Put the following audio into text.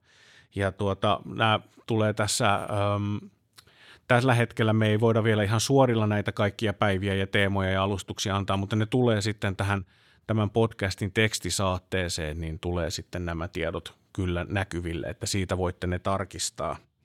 ja tuota, nämä tulee tässä, ähm, tällä hetkellä me ei voida vielä ihan suorilla näitä kaikkia päiviä ja teemoja ja alustuksia antaa, mutta ne tulee sitten tähän tämän podcastin tekstisaatteeseen, niin tulee sitten nämä tiedot kyllä näkyville, että siitä voitte ne tarkistaa.